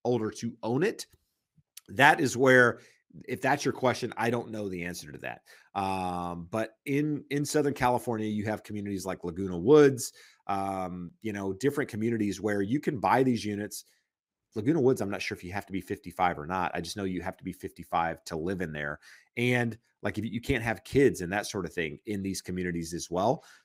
older to own it. That is where if that's your question, I don't know the answer to that. Um, but in in Southern California, you have communities like Laguna Woods, um, you know, different communities where you can buy these units, Laguna Woods. I'm not sure if you have to be 55 or not. I just know you have to be 55 to live in there, and like if you can't have kids and that sort of thing in these communities as well.